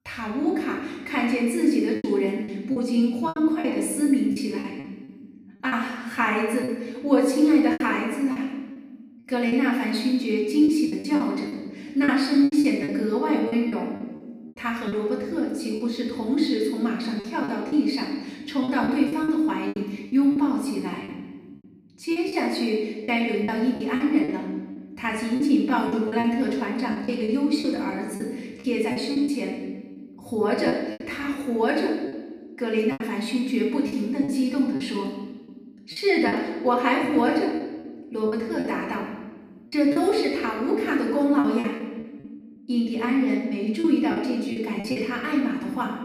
塔乌卡看见自己的主人，不禁欢快地嘶鸣起来。“啊，孩子，我亲爱的孩子啊！”格雷纳凡勋爵惊喜地叫着，那声音显得格外温柔。他和罗伯特几乎是同时从马上跳到地上，冲到对方的怀里，拥抱起来。接下去该轮到印第安人了。他紧紧抱住格兰特船长这个优秀的儿子，贴在胸前。活着，他活着。格雷纳凡勋爵不停地激动地说：“是的，我还活着。”罗伯特答道：“这都是塔乌卡的功劳呀。”印第安人没注意到这句感谢他爱马的话